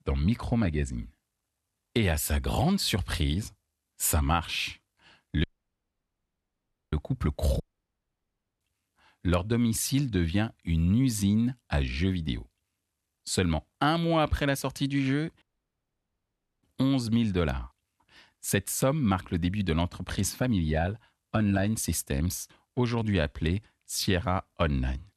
dans Micro Magazine. Et à sa grande surprise, ça marche. Le le couple croule Leur domicile devient une usine à jeux vidéo. Seulement un mois après la sortie du jeu, 11 000 dollars. Cette somme marque le début de l'entreprise familiale Online Systems, aujourd'hui appelée Sierra Online.